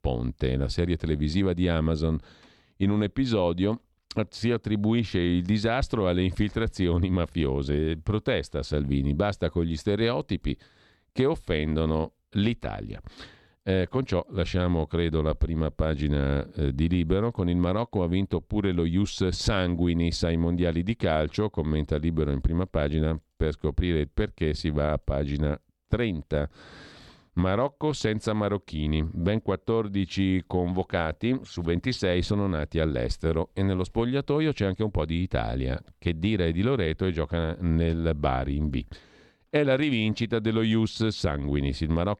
ponte, la serie televisiva di Amazon. In un episodio si attribuisce il disastro alle infiltrazioni mafiose. Protesta Salvini, basta con gli stereotipi che offendono l'Italia. Eh, con ciò lasciamo, credo, la prima pagina eh, di Libero. Con il Marocco ha vinto pure lo Jus Sanguinis ai mondiali di calcio. Commenta Libero in prima pagina per scoprire perché si va a pagina 30. Marocco senza Marocchini. Ben 14 convocati su 26 sono nati all'estero e nello spogliatoio c'è anche un po' di Italia che dire di Redi Loreto e gioca nel Bari in B. È la rivincita dello Ius sanguinis. Il